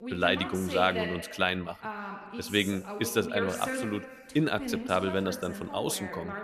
Beleidigungen sagen und uns klein machen. Deswegen ist das einfach absolut inakzeptabel, wenn das dann von außen kommt.